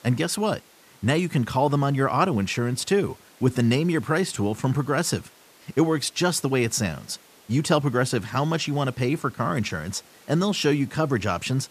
And guess what? Now you can call them on your auto insurance too with the Name Your Price tool from Progressive. It works just the way it sounds. You tell Progressive how much you want to pay for car insurance, and they'll show you coverage options